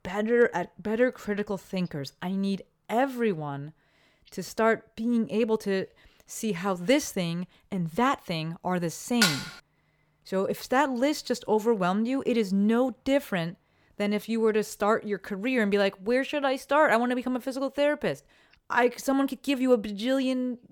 better at better critical thinkers. I need everyone to start being able to see how this thing and that thing are the same so if that list just overwhelmed you it is no different than if you were to start your career and be like where should i start i want to become a physical therapist i someone could give you a bajillion